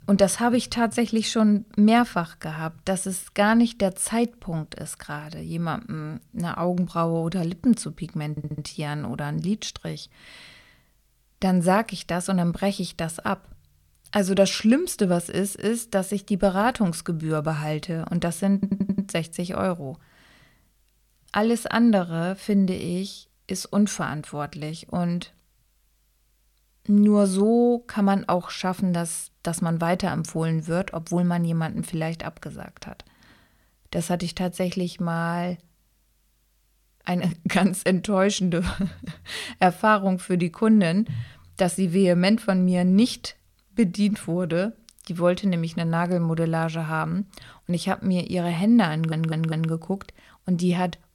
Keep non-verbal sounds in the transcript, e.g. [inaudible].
und das habe ich tatsächlich schon mehrfach gehabt, dass es gar nicht der Zeitpunkt ist, gerade jemandem eine Augenbraue oder Lippen zu pigmentieren oder einen Lidstrich. Dann sage ich das und dann breche ich das ab. Also das Schlimmste, was ist, ist, dass ich die Beratungsgebühr behalte und das sind 60 Euro. Alles andere, finde ich, ist unverantwortlich und nur so kann man auch schaffen, dass dass man weiterempfohlen wird, obwohl man jemanden vielleicht abgesagt hat. Das hatte ich tatsächlich mal eine ganz enttäuschende [laughs] Erfahrung für die Kunden, dass sie vehement von mir nicht bedient wurde. Die wollte nämlich eine Nagelmodellage haben und ich habe mir ihre Hände angeguckt und die hat